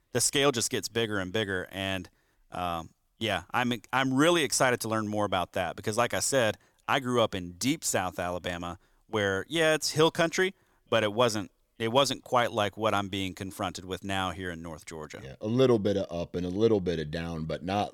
The scale just gets bigger and bigger, and. Um, yeah, I'm I'm really excited to learn more about that because, like I said, I grew up in deep South Alabama, where yeah, it's hill country, but it wasn't it wasn't quite like what I'm being confronted with now here in North Georgia. Yeah, a little bit of up and a little bit of down, but not